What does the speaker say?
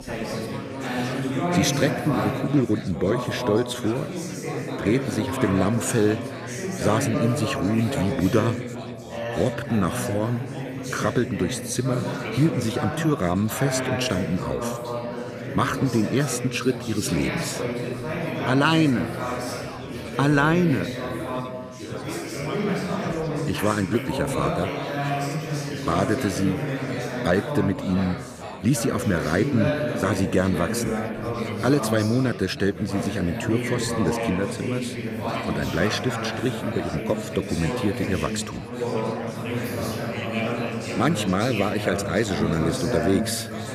Sie streckten ihre kugelrunden Bäuche stolz vor, drehten sich auf dem Lammfell, saßen in sich ruhend wie Buddha, robbten nach vorn, krabbelten durchs Zimmer, hielten sich am Türrahmen fest und standen auf, machten den ersten Schritt ihres Lebens. Alleine! Alleine! Ich war ein glücklicher Vater, badete sie, balgte mit ihnen, ließ sie auf mir reiten, sah sie gern wachsen. Alle zwei Monate stellten sie sich an den Türpfosten des Kinderzimmers, und ein Bleistiftstrich über ihrem Kopf dokumentierte ihr Wachstum. Manchmal war ich als Reisejournalist unterwegs,